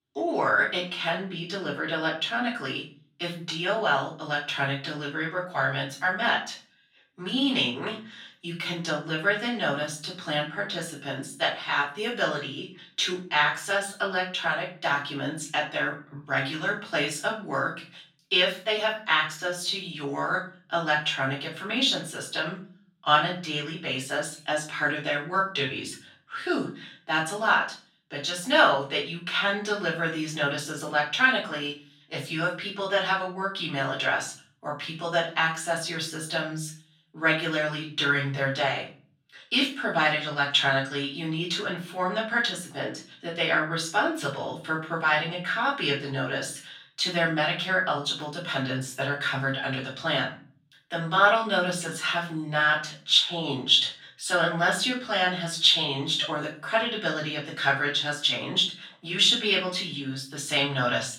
or it can be delivered electronically if DOL electronic delivery requirements are met. Meaning, you can deliver the notice to plan participants that have the ability to access electronic documents at their regular place of work if they have access to your electronic information system on a daily basis as part of their work duties. Whew, that's a lot. But just know that you can deliver these notices electronically if you have people that have a work email address or people that access your system's. Regularly during their day. If provided electronically, you need to inform the participant that they are responsible for providing a copy of the notice to their Medicare eligible dependents that are covered under the plan. The model notices have not changed, so, unless your plan has changed or the creditability of the coverage has changed, you should be able to use the same notice